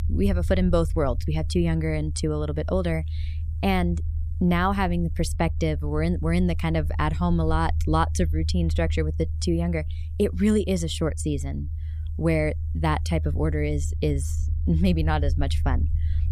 we have a foot in both worlds we have two younger and two a little bit older and now having the perspective we're in, we're in the kind of at home a lot lots of routine structure with the two younger it really is a short season where that type of order is is maybe not as much fun